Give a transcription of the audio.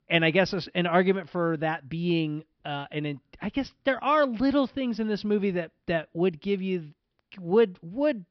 and I guess an argument for that being. Uh, and in, I guess there are little things in this movie that that would give you, would would